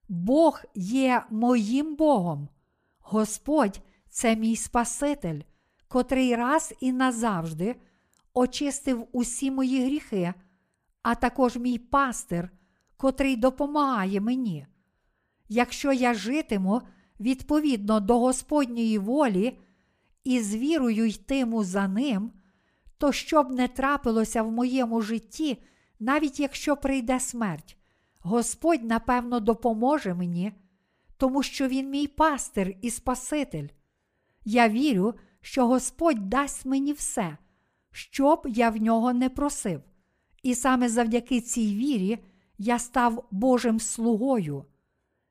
Бог є моїм Богом, Господь це мій Спаситель, котрий раз і назавжди очистив усі мої гріхи, а також мій пастир, котрий допомагає мені, якщо я житиму відповідно до Господньої волі і з вірою йтиму за ним. То, що б не трапилося в моєму житті, навіть якщо прийде смерть, Господь, напевно, допоможе мені, тому що Він мій пастир і Спаситель. Я вірю, що Господь дасть мені все, що б я в нього не просив. І саме завдяки цій вірі, я став Божим Слугою.